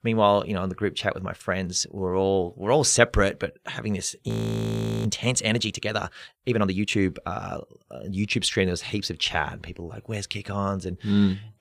meanwhile, you know, in the group chat with my friends, we're all we're all separate, but having this intense energy together. Even on the YouTube uh YouTube stream there was heaps of chat and people were like, Where's kick ons? And